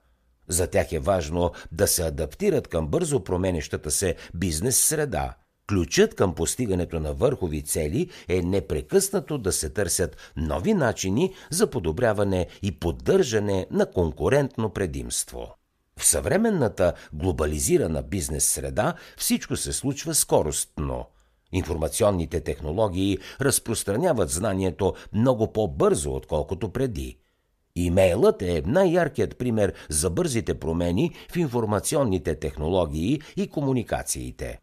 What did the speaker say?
За тях е важно да се адаптират към бързо променещата се бизнес среда. Ключът към постигането на върхови цели е непрекъснато да се търсят нови начини за подобряване и поддържане на конкурентно предимство. В съвременната глобализирана бизнес среда всичко се случва скоростно. Информационните технологии разпространяват знанието много по-бързо, отколкото преди. Имейлът е най-яркият пример за бързите промени в информационните технологии и комуникациите.